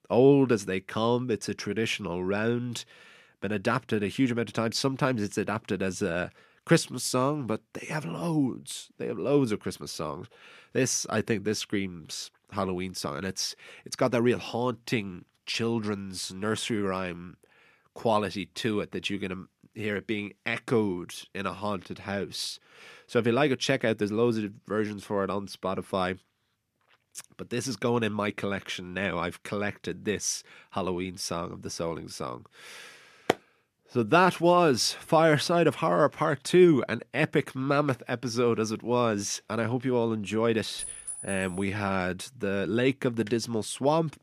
old as they come. It's a traditional round been adapted a huge amount of times sometimes it's adapted as a Christmas song but they have loads they have loads of Christmas songs this I think this screams Halloween song and it's it's got that real haunting children's nursery rhyme quality to it that you're gonna hear it being echoed in a haunted house so if you like it check out there's loads of versions for it on Spotify but this is going in my collection now I've collected this Halloween song of the Soling song so that was Fireside of Horror Part 2, an epic mammoth episode as it was. And I hope you all enjoyed it. Um, we had the Lake of the Dismal Swamp